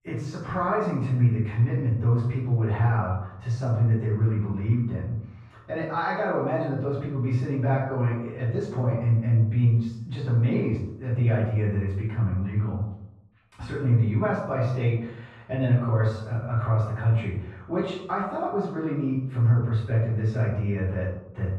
it's surprising to me the commitment those people would have to something that they really believed in. And it, I got to imagine that those people would be sitting back going at this point and, and being just amazed at the idea that it's becoming legal. Certainly in the U.S. by state, and then of course uh, across the country, which I thought was really neat from her perspective. This idea that that